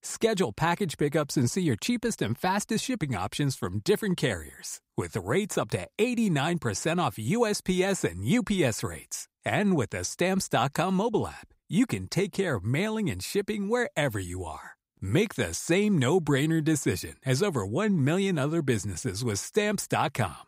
Schedule package pickups and see your cheapest and fastest shipping options from different carriers. With rates up to 89% off USPS and UPS rates. And with the Stamps.com mobile app, you can take care of mailing and shipping wherever you are. Make the same no brainer decision as over 1 million other businesses with Stamps.com.